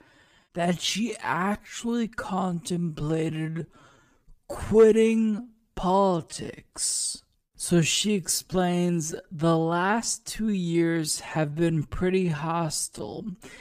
that she actually contemplated quitting politics. So she explains the last two years have been pretty hostile.